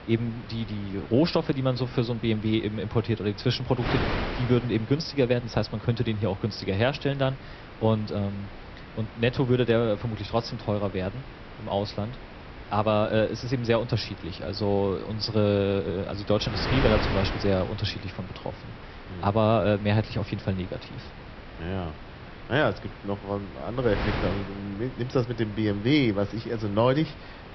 eben die die Rohstoffe, die man so für so ein BMW eben importiert oder die Zwischenprodukte, die würden eben günstiger werden. Das heißt, man könnte den hier auch günstiger herstellen dann und ähm, und netto würde der vermutlich trotzdem teurer werden im Ausland. Aber äh, es ist eben sehr unterschiedlich. Also unsere, äh, also die deutsche Industrie wäre da zum Beispiel sehr unterschiedlich von betroffen. Hm. Aber äh, mehrheitlich auf jeden Fall negativ. Ja. Naja, es gibt noch äh, andere Effekte. Also du nimmst das mit dem BMW. Was ich also neulich